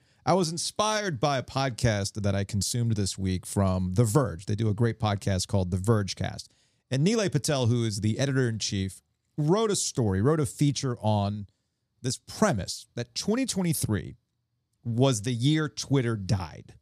I was inspired by a podcast that I consumed this week from The Verge. They do a great podcast called The Verge Cast. And Neelay Patel, who is the editor in chief, wrote a story, wrote a feature on this premise that 2023 was the year Twitter died.